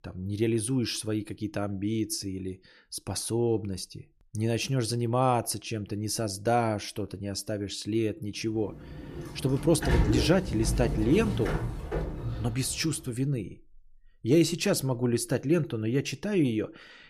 там, не реализуешь свои какие-то амбиции или способности. Не начнешь заниматься чем-то, не создашь что-то, не оставишь след, ничего. Чтобы просто вот лежать и листать ленту, но без чувства вины. Я и сейчас могу листать ленту, но я читаю ее,